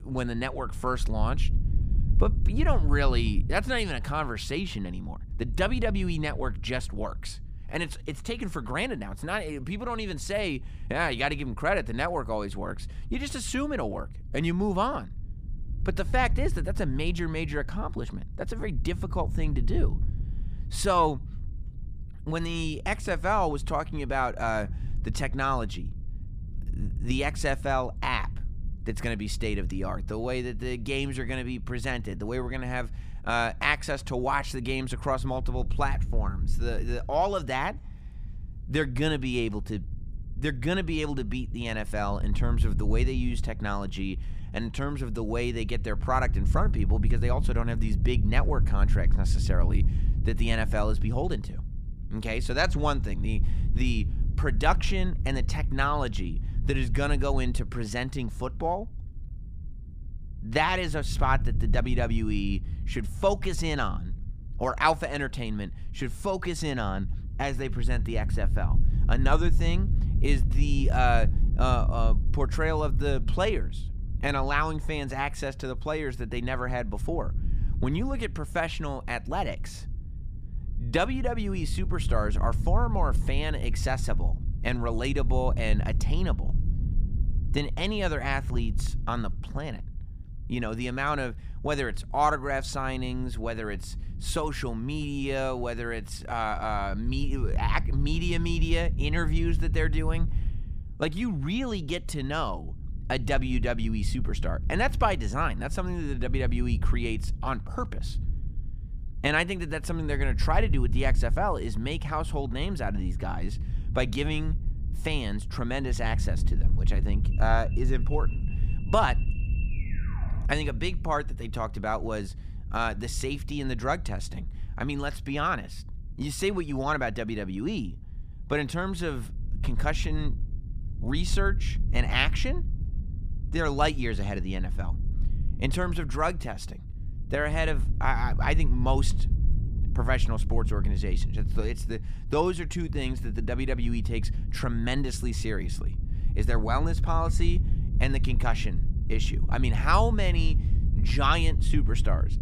when the network first launched, but you don't really that's not even a conversation anymore. The WWE network just works. And it's it's taken for granted now. It's not people don't even say, "Yeah, you got to give them credit. The network always works." You just assume it'll work and you move on. But the fact is that that's a major, major accomplishment. That's a very difficult thing to do. So, when the XFL was talking about uh, the technology, the XFL app that's going to be state of the art, the way that the games are going to be presented, the way we're going to have uh, access to watch the games across multiple platforms, the, the, all of that, they're going to be able to they're going to be able to beat the nfl in terms of the way they use technology and in terms of the way they get their product in front of people because they also don't have these big network contracts necessarily that the nfl is beholden to okay so that's one thing the, the production and the technology that is going to go into presenting football that is a spot that the wwe should focus in on or alpha entertainment should focus in on as they present the xfl another thing is the uh, uh, uh, portrayal of the players and allowing fans access to the players that they never had before when you look at professional athletics wwe superstars are far more fan accessible and relatable and attainable than any other athletes on the planet you know the amount of whether it's autograph signings whether it's social media whether it's uh, uh, me- ac- media media interviews that they're doing like you really get to know a wwe superstar and that's by design that's something that the wwe creates on purpose and i think that that's something they're going to try to do with the xfl is make household names out of these guys by giving fans tremendous access to them which i think uh, is important but i think a big part that they talked about was uh, the safety and the drug testing i mean let's be honest you say what you want about wwe but in terms of concussion research and action they are light years ahead of the nfl in terms of drug testing they're ahead of i, I think most professional sports organizations it's the, it's the, those are two things that the wwe takes tremendously seriously is their wellness policy and the concussion Issue. I mean, how many giant superstars